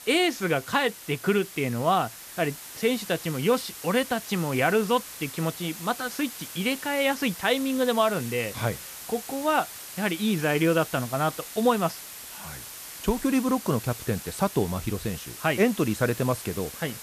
エースが帰ってくるっていうのは,やはり選手たちもよし、俺たちもやるぞって気持ちまたスイッチ入れ替えやすいタイミングでもあるんで、はい、ここはやはりいいい材料だったのかなと思います、はい、長距離ブロックのキャプテンって、佐藤真弘選手、はい、エントリーされてますけど、はい